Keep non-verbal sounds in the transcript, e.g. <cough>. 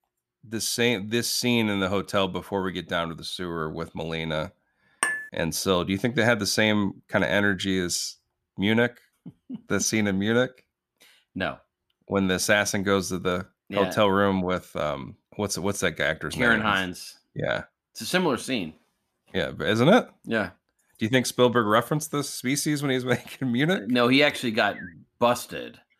the same this scene in the hotel before we get down to the sewer with Melina? And so, do you think they had the same kind of energy as Munich, <laughs> the scene in Munich? No. When the assassin goes to the hotel yeah. room with um. What's, what's that guy actor's Kieran name? Kieran Hines. Yeah. It's a similar scene. Yeah, isn't it? Yeah. Do you think Spielberg referenced this species when he was making Munich? No, he actually got busted.